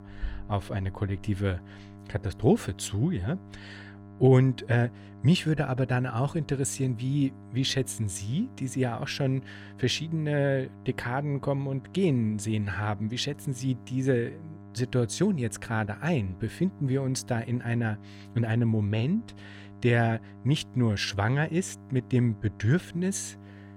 auf eine kollektive Katastrophe zu, ja. Und äh, mich würde aber dann auch interessieren, wie, wie schätzen Sie, die Sie ja auch schon verschiedene Dekaden kommen und gehen sehen haben? Wie schätzen Sie diese Situation jetzt gerade ein? Befinden wir uns da in einer in einem Moment, der nicht nur schwanger ist mit dem Bedürfnis